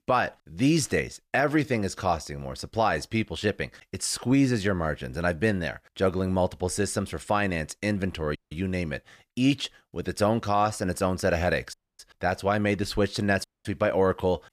But these days, everything is costing more supplies, people, shipping. It squeezes your margins. And I've been there juggling multiple systems for finance, inventory, you name it, each with its own cost and its own set of headaches. That's why I made the switch to NetSuite by Oracle.